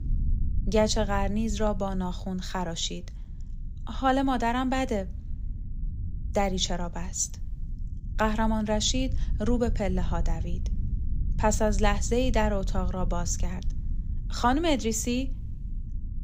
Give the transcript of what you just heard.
گچ قرنیز را با ناخون خراشید. حال مادرم بده. دریچه را بست. قهرمان رشید رو به پله ها دوید. پس از لحظه در اتاق را باز کرد. خانم ادریسی؟